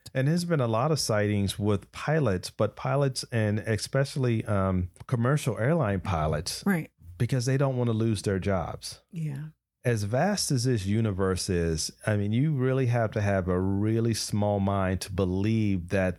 And there's been a lot of sightings with pilots, but pilots, and especially um, commercial airline pilots, right? Because they don't want to lose their jobs. Yeah. As vast as this universe is, I mean, you really have to have a really small mind to believe that